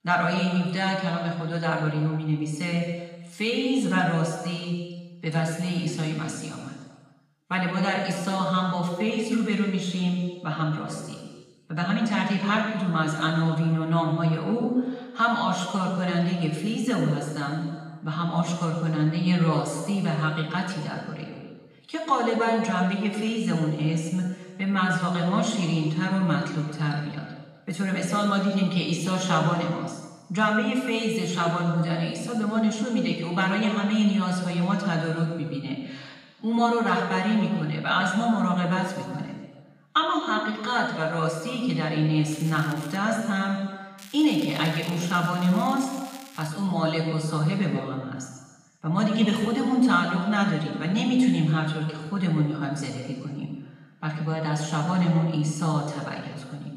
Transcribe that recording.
در آیه 17 کلام خدا درباره او مینویسه فیض و راستی به وصله عیسی ای مسیح آمد بله ما در عیسی هم با فیض روبرو میشیم و هم راستی و به همین ترتیب هر کدوم از عناوین و نام او هم آشکار کننده ی فیض او هستند و هم آشکار کننده ی راستی و حقیقتی درباره او که غالبا جنبه فیض اون اسم به مذاق ما شیرین تر و مطلوب تر میاد به طور مثال ما دیدیم که عیسی شبان ماست جنبه فیض شبان بودن عیسی به ما نشون میده که او برای همه نیازهای ما تدارک میبینه او ما رو رهبری میکنه و از ما مراقبت میکنه اما حقیقت و راستی که در این اسم نهفته است هم اینه که اگه او شبان ماست پس او مالک و صاحب ما هم هست و ما دیگه به خودمون تعلق نداریم و نمیتونیم هر طور که خودمون میخوایم زندگی کنیم بلکه باید از شبانمون ایسا تبعیت کنیم